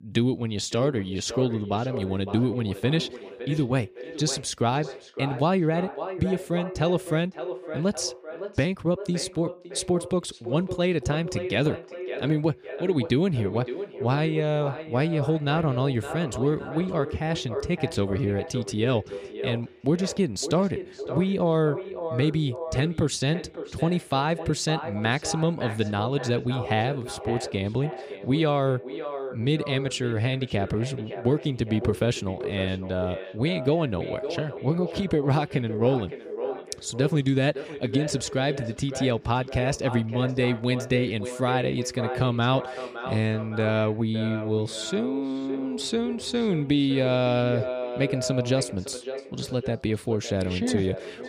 do it when you start or you scroll to the bottom, you want to do it when you finish, either way, just subscribe and while you're at it, be a friend, tell a friend and let's bankrupt these sport sportsbooks one play at a time together. I mean, what, what are we doing here? Why why, uh, why are you holding out on all your friends? We're, we are cashing tickets over here at TTL and we're just getting started. We are maybe 10%, 25% maximum of the knowledge that we have of sports gambling. We are mid amateur handicappers working to be professional and uh, we ain't going nowhere. Sure. We're going to keep it rocking and rolling. So, definitely do that. Again, subscribe to the TTL podcast every Monday, Wednesday, and Friday. It's going to come out, and uh, we will soon, soon, soon be uh, making some adjustments. We'll just let that be a foreshadowing sure. to you.